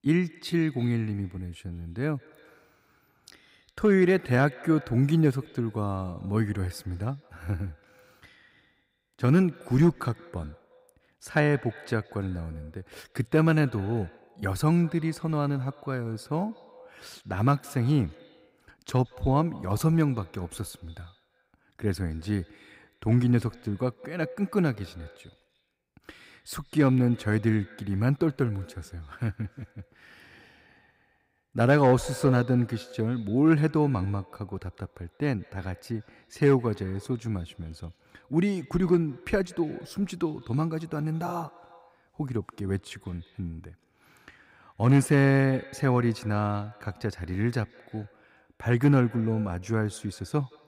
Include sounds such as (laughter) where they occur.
어, 1701님이 보내주셨는데요. 토요일에 대학교 동기 녀석들과 모이기로 했습니다. (laughs) 저는 96학번, 사회복지학과를 나왔는데, 그때만 해도 여성들이 선호하는 학과여서 남학생이 저 포함 6명 밖에 없었습니다. 그래서인지 동기 녀석들과 꽤나 끈끈하게 지냈죠. 숫기 없는 저희들끼리만 똘똘 뭉쳐서요. (laughs) 나라가 어수선하던 그 시절 뭘 해도 막막하고 답답할 땐 다같이 새우과자에 소주 마시면서 우리 구욕은 피하지도 숨지도 도망가지도 않는다 호기롭게 외치곤 했는데 어느새 세월이 지나 각자 자리를 잡고 밝은 얼굴로 마주할 수 있어서